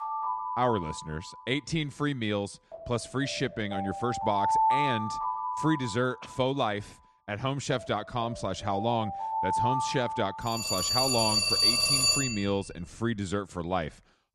Our listeners, eighteen free meals plus free shipping on your first box and free dessert for life at homeshef.com slash how long. That's homeschef.com slash how long for eighteen free meals and free dessert for life.